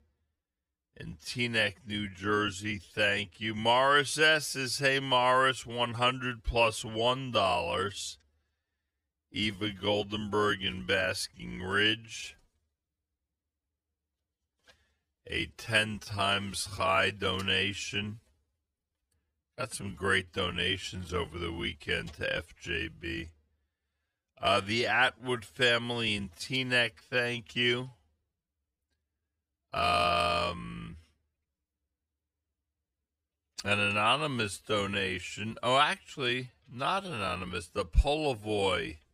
in Teaneck, New Jersey. Thank you. Morris S. is Hey, Morris, $100 plus $1. Eva Goldenberg in Basking Ridge. A ten times high donation. Got some great donations over the weekend to FJB. Uh, the Atwood family in Teaneck, thank you. Um An anonymous donation. Oh, actually, not anonymous. The Polavoy